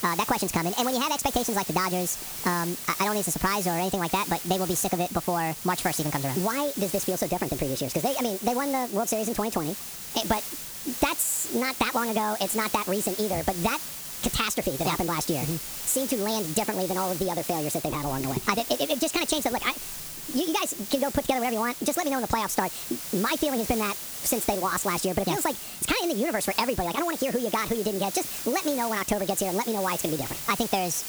that question's coming. And when you have expectations like the Dodgers, um, I, I don't think it's a surprise or anything like that, but they will be sick of it before March 1st even comes around. Why does this feel so different than previous years? Because they, I mean, they won the World Series in 2020, but. That's not that long ago. It's not that recent either. But that catastrophe that yeah. happened last year mm-hmm. seemed to land differently than all of the other failures that they've had along the way. I th- that it, it, it just kind of changed the look. I, you, you guys can go put together whatever you want. Just let me know when the playoffs start. My feeling has been that since they lost last year, but it yeah. feels like it's kind of in the universe for everybody like i don't want to hear who you got who you didn't get just let me know when october gets here and let me know why it's going to be different i think there's